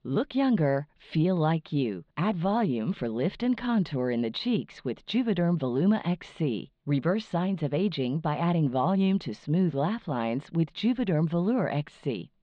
Look younger, feel like you. Add volume for lift and contour in the cheeks with Juvederm Voluma XC. Reverse signs of aging by adding volume to smooth laugh lines with Juvederm Volure XC.